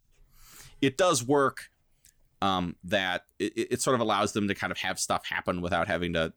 It does work. Um, that it, it sort of allows them to kind of have stuff happen without having to